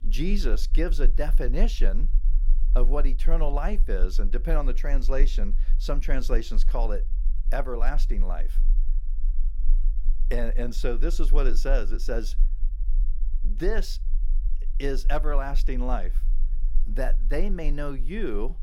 Jesus gives a definition of what eternal life is. And depending on the translation, some translations call it everlasting life. And, and so this is what it says. it says, this is everlasting life, that they may know you,